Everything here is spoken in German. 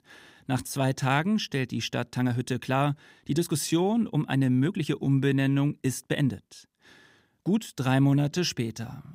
Nach zwei Tagen stellt die Stadt Tangerhütte klar: Die Diskussion um eine mögliche Umbenennung ist beendet. Gut drei Monate später.